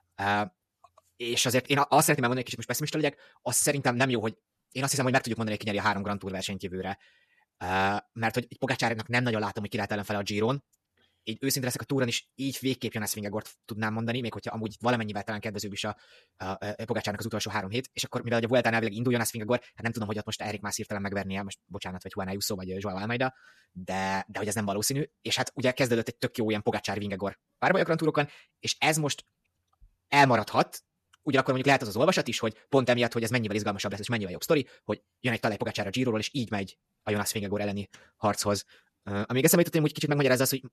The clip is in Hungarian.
E, és azért én azt szeretném elmondani, hogy egy kicsit most pessimista legyek, az szerintem nem jó, hogy én azt hiszem, hogy meg tudjuk mondani, hogy kinyeri a három Grand Tour versenyt jövőre. E, mert hogy egy pogácsárnak nem nagyon látom, hogy ki lehet ellenfele a Giron. Így őszinte leszek a túron is, így végképp Jonas Vingegort tudnám mondani, még hogyha amúgy valamennyivel talán kedvezőbb is a, a, Pogácsának az utolsó három hét, és akkor mivel ugye a voltán elvileg induljon az Fingagor, hát nem tudom, hogy ott most Erik más hirtelen megvernie, most bocsánat, vagy Juan Ayuso, vagy João Almeida, de, de hogy ez nem valószínű, és hát ugye kezdődött egy tök jó ilyen Pogácsár Vingegor párbajakran túrokon, és ez most elmaradhat, ugyanakkor mondjuk lehet az az olvasat is, hogy pont emiatt, hogy ez mennyivel izgalmasabb lesz, és mennyivel jobb sztori, hogy jön egy talajpogácsára a giro és így megy a Jonas Fingegor elleni harchoz, uh, Amíg még eszembe jutott, úgy kicsit megmagyarázza az, hogy